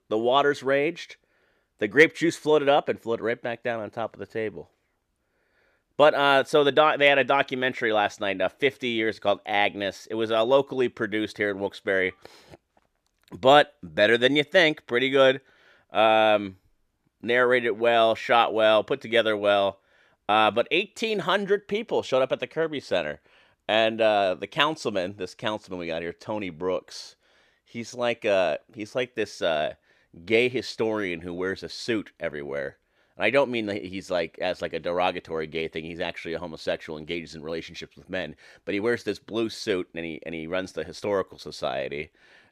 the waters raged. the grape juice floated up and floated right back down on top of the table. but uh, so the do- they had a documentary last night, uh, 50 years called agnes. it was uh, locally produced here in wilkes but better than you think. pretty good. Um, narrated well, shot well, put together well. Uh, but 1,800 people showed up at the Kirby Center. And, uh, the councilman, this councilman we got here, Tony Brooks, he's like, uh, he's like this, uh, gay historian who wears a suit everywhere. And I don't mean that he's like, as like a derogatory gay thing. He's actually a homosexual, engages in relationships with men. But he wears this blue suit and he, and he runs the historical society.